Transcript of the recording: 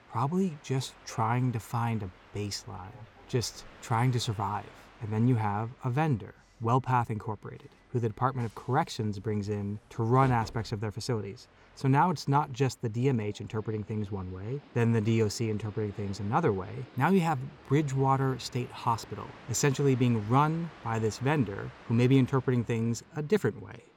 probably just trying to find a baseline, just trying to survive. And then you have a vendor. WellPath Incorporated, who the Department of Corrections brings in to run aspects of their facilities. So now it's not just the DMH interpreting things one way, then the DOC interpreting things another way. Now you have Bridgewater State Hospital essentially being run by this vendor who may be interpreting things a different way.